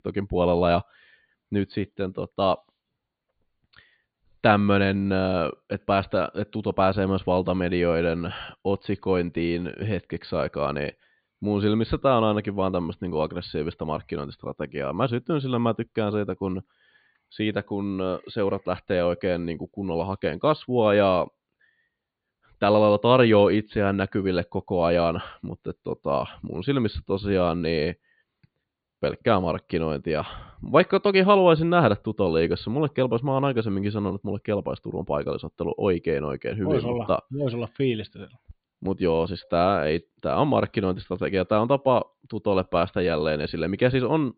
puolella ja nyt sitten tota, tämmöinen, että, päästä, että tuto pääsee myös valtamedioiden otsikointiin hetkeksi aikaa, niin Mun silmissä tää on ainakin vaan tämmöistä niin aggressiivista markkinointistrategiaa. Mä sytyn sillä, mä tykkään siitä, kun, siitä, kun seurat lähtee oikein niin kuin kunnolla hakeen kasvua ja tällä lailla tarjoaa itseään näkyville koko ajan, mutta tota, mun silmissä tosiaan niin pelkkää markkinointia. Vaikka toki haluaisin nähdä tuton mulle kelpaisi, mä oon aikaisemminkin sanonut, että mulle kelpaisi Turun paikallisottelu oikein oikein hyvin. Voisi mutta... olla, Vois olla Mutta joo, siis tämä on markkinointistrategia, tämä on tapa tutolle päästä jälleen esille, mikä siis on,